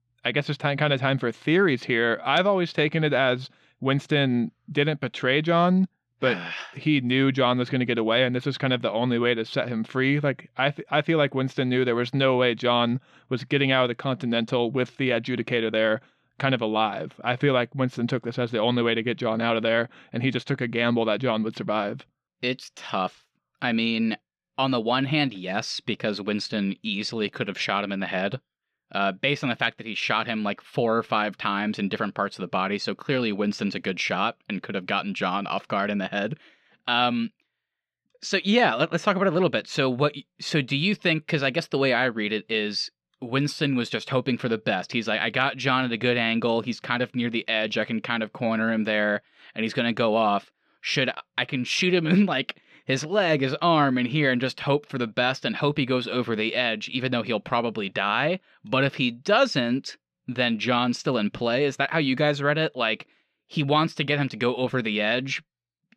I guess there's time, kind of time for theories here. I've always taken it as Winston didn't betray John, but he knew John was going to get away and this was kind of the only way to set him free. Like I th- I feel like Winston knew there was no way John was getting out of the Continental with the adjudicator there kind of alive. I feel like Winston took this as the only way to get John out of there and he just took a gamble that John would survive. It's tough. I mean, on the one hand, yes, because Winston easily could have shot him in the head. Uh, based on the fact that he shot him like four or five times in different parts of the body, so clearly Winston's a good shot and could have gotten John off guard in the head. Um so yeah, let, let's talk about it a little bit. So what so do you think cuz I guess the way I read it is winston was just hoping for the best he's like i got john at a good angle he's kind of near the edge i can kind of corner him there and he's going to go off should I, I can shoot him in like his leg his arm in here and just hope for the best and hope he goes over the edge even though he'll probably die but if he doesn't then john's still in play is that how you guys read it like he wants to get him to go over the edge